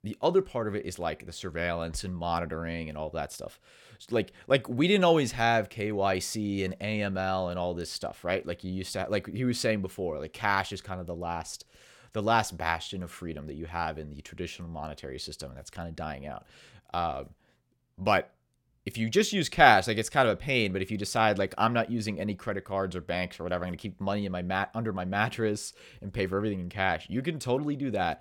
The other part of it is like the surveillance and monitoring and all that stuff, like like we didn't always have KYC and AML and all this stuff, right? Like you used to like he was saying before, like cash is kind of the last, the last bastion of freedom that you have in the traditional monetary system, and that's kind of dying out, Um, but. If you just use cash, like it's kind of a pain. But if you decide, like, I'm not using any credit cards or banks or whatever, I'm gonna keep money in my mat under my mattress and pay for everything in cash. You can totally do that.